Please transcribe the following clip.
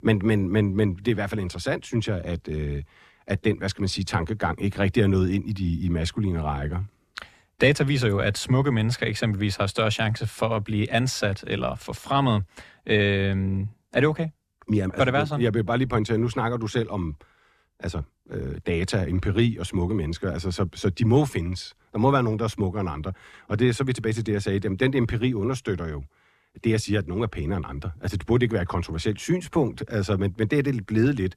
Men, men, men, men, det er i hvert fald interessant, synes jeg, at, øh, at den, hvad skal man sige, tankegang ikke rigtig er nået ind i de i maskuline rækker. Data viser jo, at smukke mennesker eksempelvis har større chance for at blive ansat eller forfremmet. fremmed. Øh, er det okay? Ja, altså, Jeg vil bare lige pointere, nu snakker du selv om altså, data, empiri og smukke mennesker. Altså, så, så de må findes. Der må være nogen, der er smukkere end andre. Og det, så er vi tilbage til det, jeg sagde. At, den empiri understøtter jo det, jeg at siger, at nogen er pænere end andre. Altså, det burde ikke være et kontroversielt synspunkt, altså, men, men det er det blevet lidt.